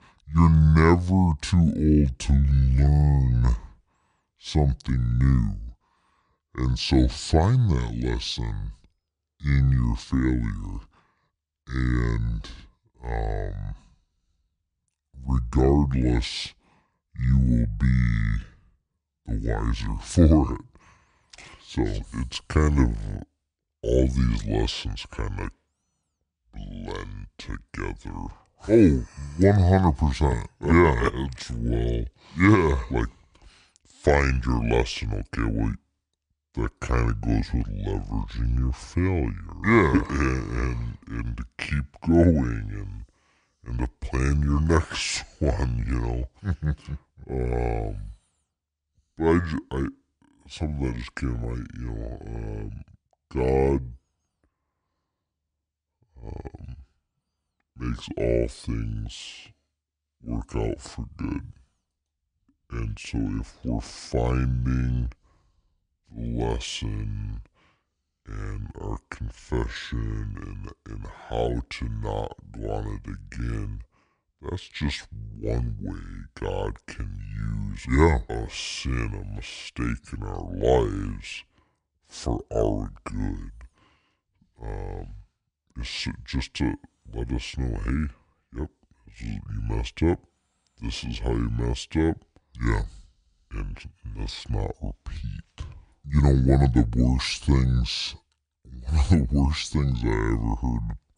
you're never too old to learn something new and so find that lesson in your failure and um, regardless you will be the wiser for it so it's kind of all these lessons kind of Blend together. oh Oh, one hundred percent. Yeah, as well. Yeah, like find your lesson. Okay, well, that kind of goes with leveraging your failure. Yeah, and, and and to keep going and and to plan your next one. You know, um but I, I something that just came. I you know, um, God um, makes all things work out for good, and so if we're finding the lesson and our confession and and how to not go on it again. That's just one way God can use yeah. a sin, a mistake in our lives, for our good. Um, is just to let us know, hey, yep, this is what you messed up. This is how you messed up. Yeah, and let's not repeat. You know, one of the worst things, one of the worst things I ever heard